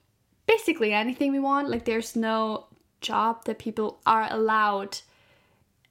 basically anything we want. Like, there's no job that people are allowed,